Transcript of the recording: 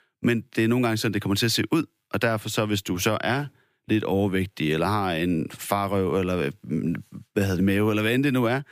Men det er nogle gange sådan, det kommer til at se ud. Og derfor så, hvis du så er lidt overvægtig, eller har en farøv, eller hvad hedder det mave, eller hvad end det nu er,